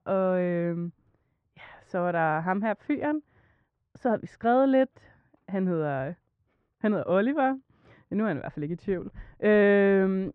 og um, ja, så var der ham her fyren, så har vi skrevet lidt. Han hedder han hedder Oliver. nu er han i hvert fald ikke i tvivl. Øh,